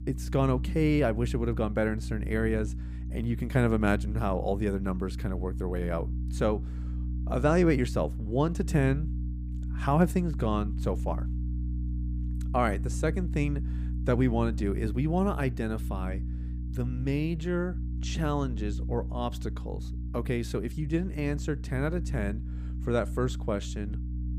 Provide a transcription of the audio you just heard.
it's gone okay. I wish it would have gone better in certain areas, and you can kind of imagine how all the other numbers kind of work their way out. So, evaluate yourself 1 to 10, how have things gone so far? All right, the second thing that we wanna do is we wanna identify the major challenges or obstacles. Okay, so if you didn't answer 10 out of 10 for that first question,